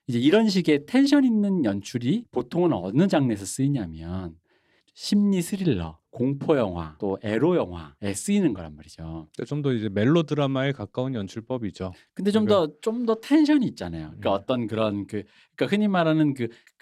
이제 이런 식의 텐션 있는 연출이 보통은 어느 장르에서 쓰이냐면 심리 스릴러. 공포 영화 또에로 영화에 쓰이는 거란 말이죠 좀더 이제 멜로 드라마에 가까운 연출법이죠 근데 좀더좀더 아니면... 더 텐션이 있잖아요 그 그러니까 네. 어떤 그런 그 그니까 흔히 말하는 그